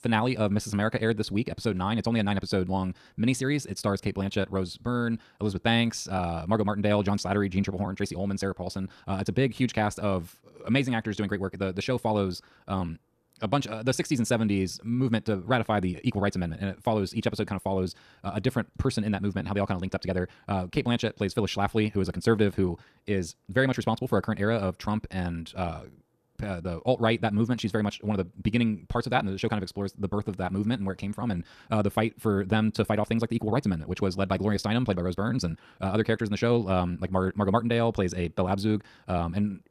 finale of Mrs. America aired this week, episode nine. It's only a nine episode long. Miniseries. It stars Kate Blanchett, Rose Byrne, Elizabeth Banks, uh, Margot Martindale, John Slattery, Gene Triplehorn, Tracy Ullman, Sarah Paulson. Uh, it's a big, huge cast of amazing actors doing great work. The, the show follows um, a bunch of uh, the 60s and 70s movement to ratify the Equal Rights Amendment. And it follows, each episode kind of follows uh, a different person in that movement and how they all kind of linked up together. Kate Blanchett plays Phyllis Schlafly, who is a conservative who is very much responsible for our current era of Trump and uh, uh, the alt right, that movement. She's very much one of the beginning parts of that. And the show kind of explores the birth of that movement and where it came from and uh, the fight for them to fight off things like the Equal Rights Amendment, which was led by Gloria Steinem, played by Rose Burns, and uh, other characters in the show, um, like Mar- Margot Martindale, plays a Belle Abzug, um, and